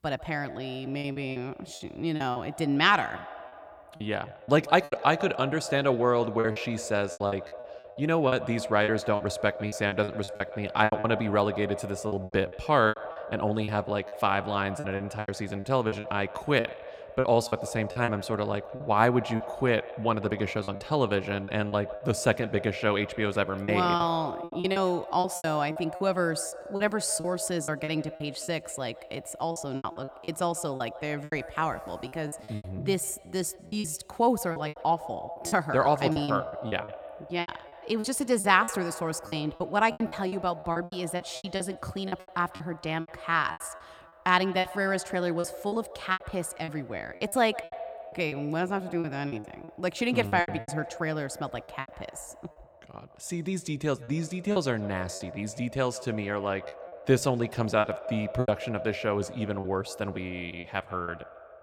but apparently maybe she, you know it didn't matter yeah like i could i could understand a world where she says like you know what? These writers don't respect me. Sam doesn't respect me. I don't want to be relegated to this little bit part and only have like five lines and an entire season of television. I quit. But also at the same time, I'm sort of like, why would you quit one of the biggest shows on television and like the second biggest show HBO's ever made? Well, you know, also, I think whoever's whatever sources are getting to page six, like it's also not look, it's also like they're very powerful because mm-hmm. this, this, these quotes are like awful to her. They're awful I to mean, her. Yeah. Yeah. It was just a disaster, the source claimed. But what I can tell you about Barbie is that she doesn't clean up after her damn cats, adding that Ferrera's trailer was full of cat piss everywhere. It's like, okay, what does that have to do with anything? Like, she didn't get mm-hmm. fired because her trailer smelled like cat piss. God. See, these details, these details are nasty. These details to me are like, this only comes out of the production of this show, is even worse than we have heard